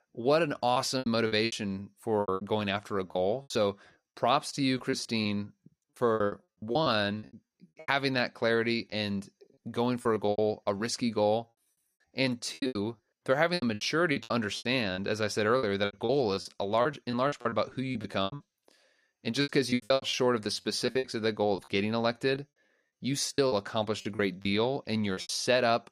What an awesome motivation for going after a goal. So props to you Christine for one, having that clarity and going for a goal, a risky goal. And two, for having the maturity to understand, as I said earlier, that a goal is a large in large part about who you become. And just because you fell short of the specifics of the goal of getting elected, you still accomplished a great deal, and you're set up